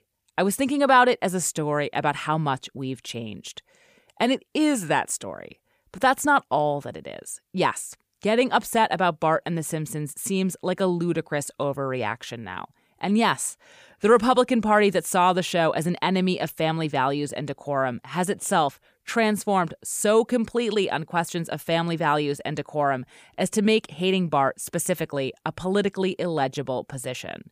I was thinking about it as a story about how much we've changed. And it is that story. But that's not all that it is. Yes, getting upset about Bart and the Simpsons seems like a ludicrous overreaction now. And yes, the Republican Party that saw the show as an enemy of family values and decorum has itself transformed so completely on questions of family values and decorum as to make hating Bart specifically a politically illegible position.